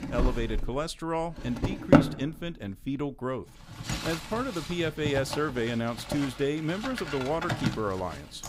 elevated cholesterol, and decreased infant and fetal growth. As part of the PFAS survey announced Tuesday, members of the Waterkeeper Alliance,